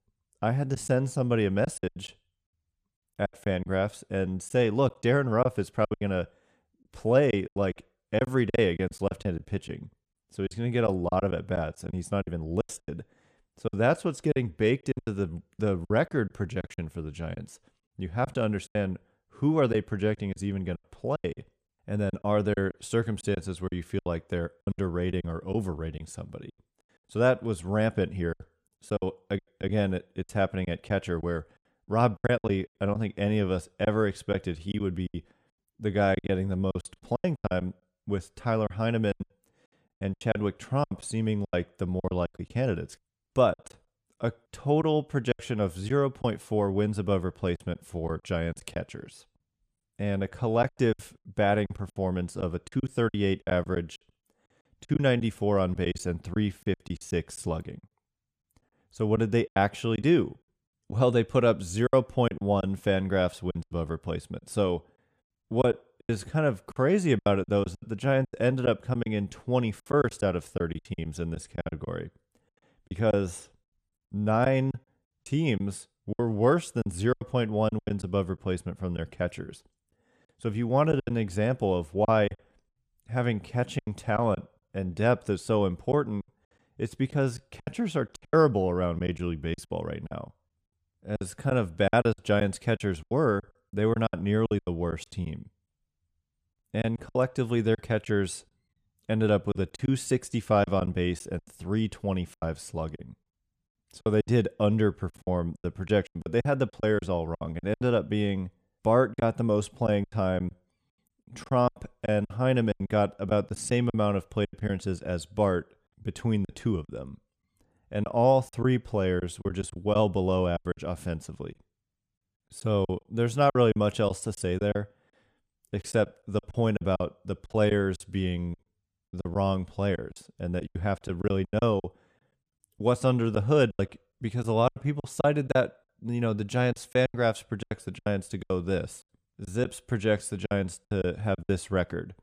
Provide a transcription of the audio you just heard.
I had to send somebody a message at FanGraphs and say, look, Darren Ruff is probably going to play like every day against left handed pitching. So he's going to get a lot of at bats, and he's not even listed. So that's what's getting baked into the the record projection for the Giants. You have to understand who are they projecting is even going to play, and then are there circumstances where you feel like they're underrating or overrating somebody? So that was rampant here. So again, it's happening at catcher where Rob Brantley. I don't think any of us ever expected he would be the guy getting the most playing time with Tyler Heineman. And Chadwick Trump seeming like the more likely candidates, but a total projection of zero point four wins above replacement for Giants catchers, and a collective batting performance of a two thirty eight average, two ninety four on base, and three fifty six slugging. So what did they actually do? Well, they put up zero point one FanGraphs wins above replacement. So. What is kind of crazy about it, though, is that the Giants ended up coming in 21st out of 30 teams in this category because nine teams were worse than 0.1 wins above replacement from their catchers. So, if you wanted an example of why having catching talent and depth is so important, it's because catchers are terrible around Major League Baseball right now. As kind of bad as Giants catchers were, they were not nearly the worst team and collectively their catchers ended up with a 265 on base and 325 slugging so they did underperform the projection but they had the players all wrong it ended up being bart got the most playing time tromp and heineman got about the same amount of plate appearances as bart between the two of them and all three players were just well below average offensively so, there's not really much else to say there except the point about the players being the wrong players and that you have to really know what's under the hood like because a lot of people cited that, you know, the Giants fan graphs projects the Giants to go this. Zips projects the Giants to have this record.